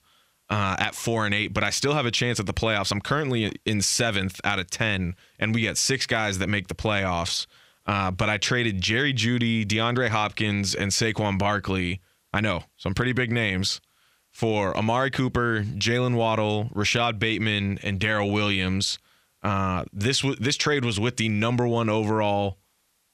uh at four and eight but i still have a chance at the playoffs i'm currently in seventh out of ten and we get six guys that make the playoffs uh but i traded jerry judy deandre hopkins and saquon barkley i know some pretty big names for Amari Cooper, Jalen Waddle, Rashad Bateman, and Daryl Williams, uh this w- this trade was with the number one overall